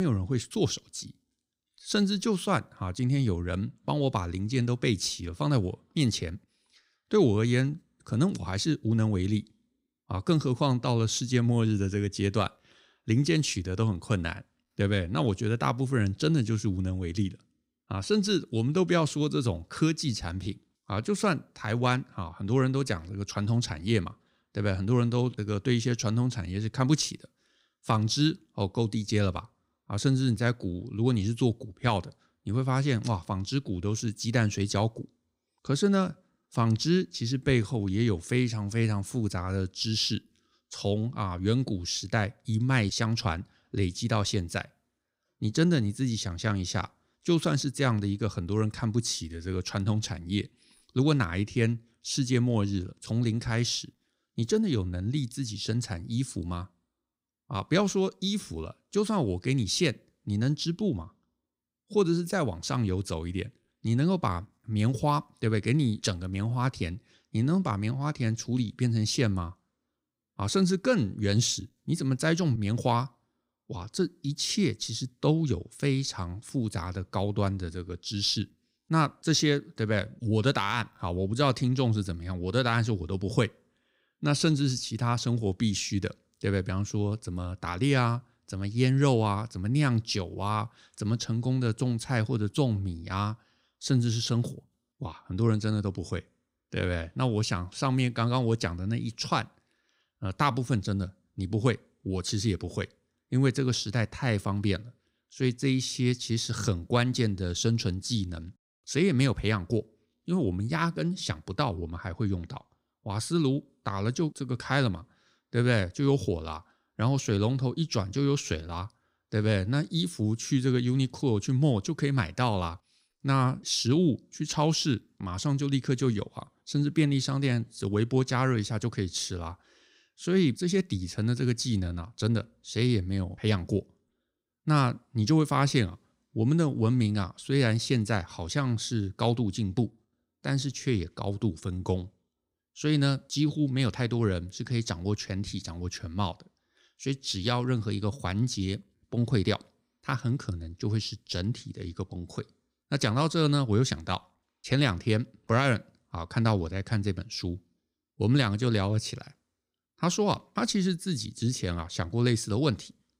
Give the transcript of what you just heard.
有人会做手机。甚至就算啊，今天有人帮我把零件都备齐了，放在我面前，对我而言，可能我还是无能为力啊！更何况到了世界末日的这个阶段，零件取得都很困难，对不对？那我觉得，大部分人真的就是无能为力了。啊，甚至我们都不要说这种科技产品啊，就算台湾啊，很多人都讲这个传统产业嘛，对不对？很多人都这个对一些传统产业是看不起的，纺织哦，够低阶了吧？啊，甚至你在股，如果你是做股票的，你会发现哇，纺织股都是鸡蛋水饺股。可是呢，纺织其实背后也有非常非常复杂的知识，从啊远古时代一脉相传累积到现在。你真的你自己想象一下。就算是这样的一个很多人看不起的这个传统产业，如果哪一天世界末日了，从零开始，你真的有能力自己生产衣服吗？啊，不要说衣服了，就算我给你线，你能织布吗？或者是在往上游走一点，你能够把棉花对不对？给你整个棉花田，你能把棉花田处理变成线吗？啊，甚至更原始，你怎么栽种棉花？哇，这一切其实都有非常复杂的高端的这个知识。那这些对不对？我的答案啊，我不知道听众是怎么样。我的答案是我都不会。那甚至是其他生活必须的，对不对？比方说怎么打猎啊，怎么腌肉啊，怎么酿酒啊，怎么成功的种菜或者种米啊，甚至是生活。哇，很多人真的都不会，对不对？那我想上面刚刚我讲的那一串，呃，大部分真的你不会，我其实也不会。因为这个时代太方便了，所以这一些其实很关键的生存技能，谁也没有培养过。因为我们压根想不到，我们还会用到瓦斯炉，打了就这个开了嘛，对不对？就有火了。然后水龙头一转就有水啦，对不对？那衣服去这个 Uniqlo 去 More 就可以买到了。那食物去超市马上就立刻就有啊，甚至便利商店只微波加热一下就可以吃了。所以这些底层的这个技能啊，真的谁也没有培养过。那你就会发现啊，我们的文明啊，虽然现在好像是高度进步，但是却也高度分工。所以呢，几乎没有太多人是可以掌握全体、掌握全貌的。所以只要任何一个环节崩溃掉，它很可能就会是整体的一个崩溃。那讲到这呢，我又想到前两天 Brian 啊，看到我在看这本书，我们两个就聊了起来。他说啊，他其实自己之前啊想过类似的问题